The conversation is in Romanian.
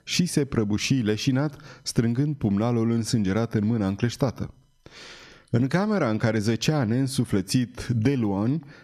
și se prăbuși leșinat, strângând pumnalul însângerat în mâna încleștată. În camera în care zăcea neînsuflețit de luan,